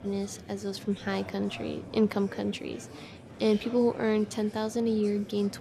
as those from high-income countries, and people who earn ten thousand a year gain